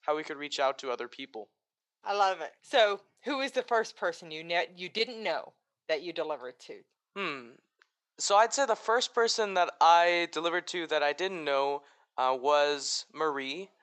how we could reach out to other people. I love it. So who is the first person you net you didn't know that you delivered to? Hmm. So I'd say the first person that I delivered to that I didn't know uh, was Marie.